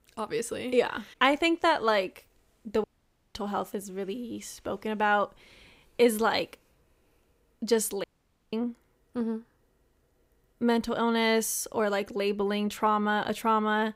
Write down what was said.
obviously yeah i think that like the way mental health is really spoken about is like just labeling mm-hmm. mental illness or like labeling trauma a trauma